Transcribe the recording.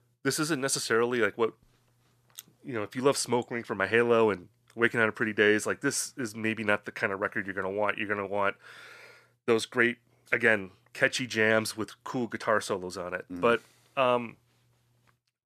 this isn't necessarily like what you know, if you love smoke ring for my halo and waking out of pretty days, like this is maybe not the kind of record you're gonna want. You're gonna want those great, again, catchy jams with cool guitar solos on it. Mm. But um,